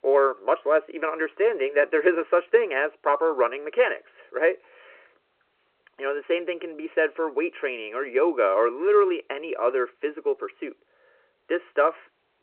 or much less even understanding that there is a such thing as proper running mechanics, right? You know, the same thing can be said for weight training or yoga or literally any other physical pursuit. This stuff